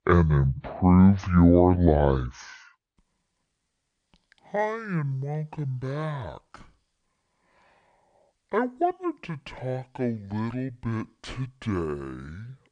and improve your life. Hi, and welcome back. I wanted to talk a little bit today